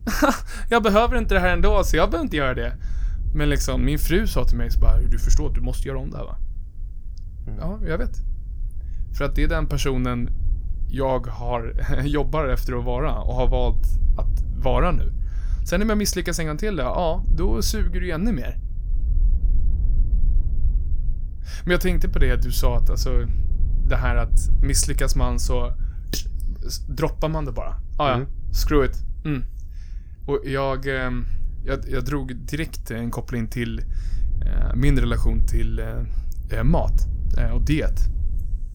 jag behöver inte det här ändå, så jag behöver inte göra det. Men liksom, min fru sa till mig, så bara, du förstår att du måste göra om det här va? Mm. Ja, jag vet. För att det är den personen jag har, jobbar efter att vara, och har valt att vara nu. Sen är man misslyckas en gång till det. ja, ah, då suger du ännu mer. Men jag tänkte på det du sa att, alltså, det här att misslyckas man så droppar man det bara. Ja, ah, mm. ja. Screw it. Mm. Och jag, eh, jag Jag drog direkt en koppling till eh, min relation till eh, mat eh, och diet.